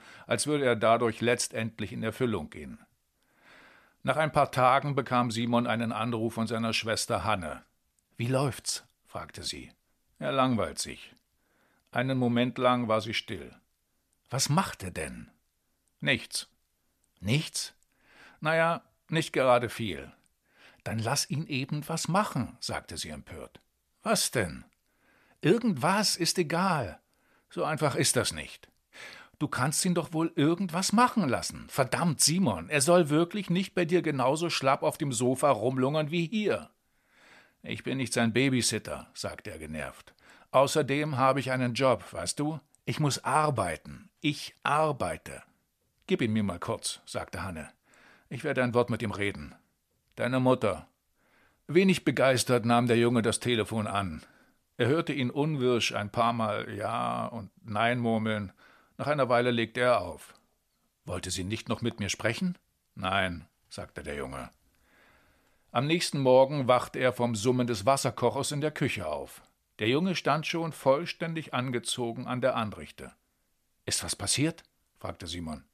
als würde er dadurch letztendlich in Erfüllung gehen. Nach ein paar Tagen bekam Simon einen Anruf von seiner Schwester Hanne. Wie läuft's? fragte sie. Er langweilt sich. Einen Moment lang war sie still. Was macht er denn? Nichts. Nichts? Na ja, nicht gerade viel. Dann lass ihn eben was machen, sagte sie empört. Was denn? Irgendwas ist egal. So einfach ist das nicht. Du kannst ihn doch wohl irgendwas machen lassen, verdammt Simon, er soll wirklich nicht bei dir genauso schlapp auf dem Sofa rumlungern wie hier. Ich bin nicht sein Babysitter, sagte er genervt. Außerdem habe ich einen Job, weißt du? Ich muss arbeiten. Ich arbeite. Gib ihm mir mal kurz, sagte Hanne. Ich werde ein Wort mit ihm reden. Deine Mutter. Wenig begeistert nahm der Junge das Telefon an. Er hörte ihn unwirsch ein paar Mal Ja und Nein murmeln. Nach einer Weile legte er auf. Wollte sie nicht noch mit mir sprechen? Nein, sagte der Junge. Am nächsten Morgen wachte er vom Summen des Wasserkochers in der Küche auf. Der Junge stand schon vollständig angezogen an der Anrichte. Ist was passiert? fragte Simon.